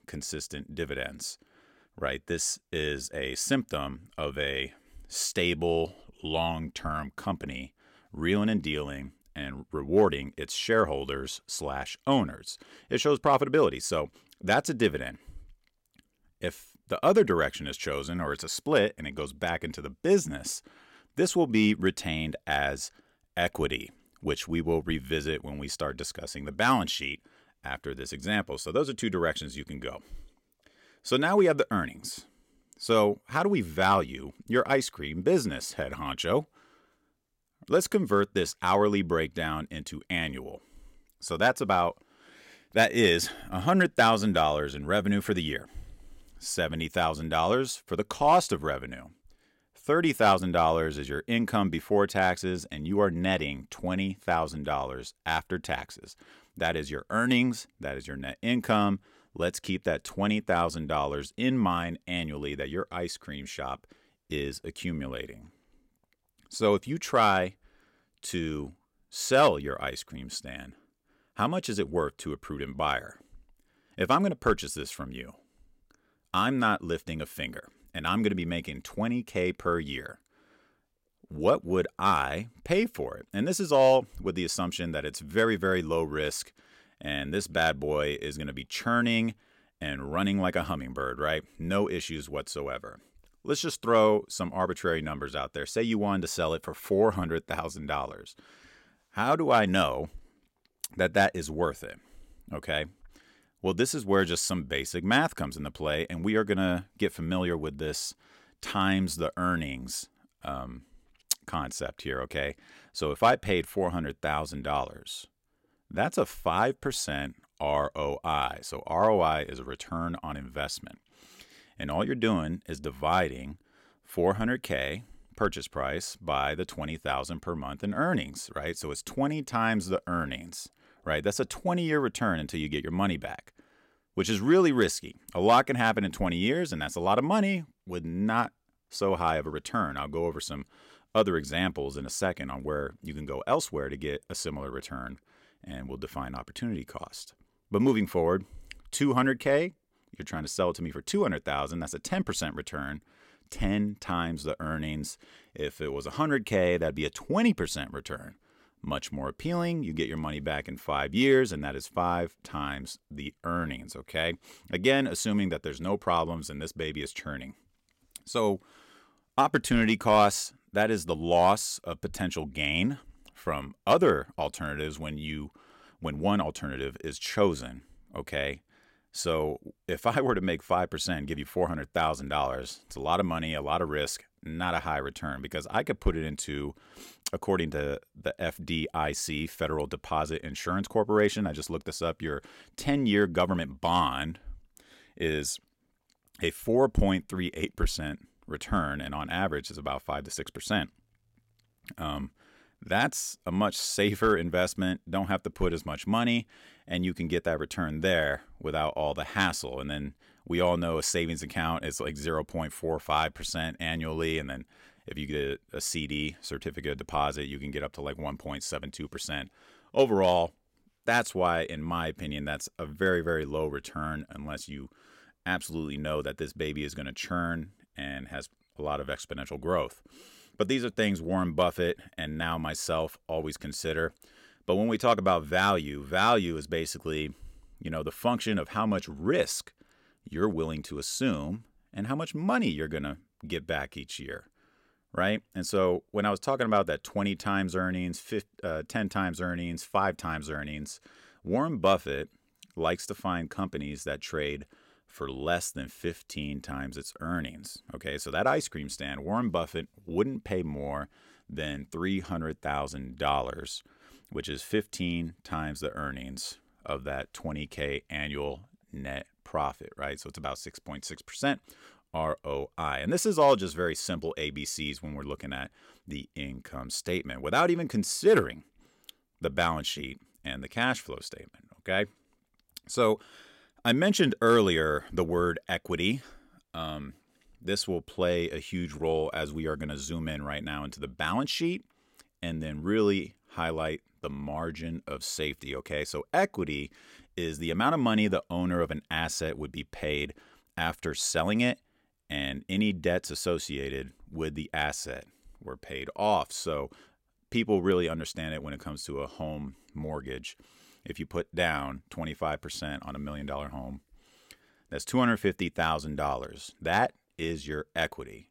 consistent dividends right this is a symptom of a stable long-term company reeling and dealing and rewarding its shareholders slash owners it shows profitability so that's a dividend if the other direction is chosen or it's a split and it goes back into the business this will be retained as equity which we will revisit when we start discussing the balance sheet after this example so those are two directions you can go so now we have the earnings so how do we value your ice cream business head honcho let's convert this hourly breakdown into annual so that's about that is $100000 in revenue for the year $70000 for the cost of revenue $30000 is your income before taxes and you are netting $20000 after taxes that is your earnings that is your net income Let's keep that $20,000 in mind annually that your ice cream shop is accumulating. So, if you try to sell your ice cream stand, how much is it worth to a prudent buyer? If I'm gonna purchase this from you, I'm not lifting a finger and I'm gonna be making 20K per year. What would I pay for it? And this is all with the assumption that it's very, very low risk. And this bad boy is gonna be churning and running like a hummingbird, right? No issues whatsoever. Let's just throw some arbitrary numbers out there. Say you wanted to sell it for $400,000. How do I know that that is worth it? Okay. Well, this is where just some basic math comes into play. And we are gonna get familiar with this times the earnings um, concept here, okay? So if I paid $400,000. That's a 5% ROI. So, ROI is a return on investment. And all you're doing is dividing 400K purchase price by the 20,000 per month in earnings, right? So, it's 20 times the earnings, right? That's a 20 year return until you get your money back, which is really risky. A lot can happen in 20 years, and that's a lot of money with not so high of a return. I'll go over some other examples in a second on where you can go elsewhere to get a similar return. And we'll define opportunity cost. But moving forward, 200K, you're trying to sell it to me for 200,000, that's a 10% return, 10 times the earnings. If it was 100K, that'd be a 20% return. Much more appealing, you get your money back in five years, and that is five times the earnings, okay? Again, assuming that there's no problems and this baby is churning. So, opportunity costs, that is the loss of potential gain from other alternatives when you when one alternative is chosen, okay? So, if I were to make 5% give you $400,000, it's a lot of money, a lot of risk, not a high return because I could put it into according to the FDIC Federal Deposit Insurance Corporation, I just looked this up, your 10-year government bond is a 4.38% return and on average is about 5 to 6%. Um that's a much safer investment. Don't have to put as much money, and you can get that return there without all the hassle. And then we all know a savings account is like 0.45% annually. And then if you get a CD, certificate of deposit, you can get up to like 1.72%. Overall, that's why, in my opinion, that's a very, very low return unless you absolutely know that this baby is going to churn and has a lot of exponential growth but these are things Warren Buffett and now myself always consider. But when we talk about value, value is basically, you know, the function of how much risk you're willing to assume and how much money you're going to get back each year. Right? And so when I was talking about that 20 times earnings, 50, uh, 10 times earnings, 5 times earnings, Warren Buffett likes to find companies that trade for less than 15 times its earnings. Okay, so that ice cream stand, Warren Buffett wouldn't pay more than $300,000, which is 15 times the earnings of that 20K annual net profit, right? So it's about 6.6% ROI. And this is all just very simple ABCs when we're looking at the income statement without even considering the balance sheet and the cash flow statement, okay? So I mentioned earlier the word equity. Um, this will play a huge role as we are going to zoom in right now into the balance sheet and then really highlight the margin of safety. Okay, so equity is the amount of money the owner of an asset would be paid after selling it and any debts associated with the asset were paid off. So people really understand it when it comes to a home mortgage if you put down 25% on a million dollar home that's $250,000. That is your equity.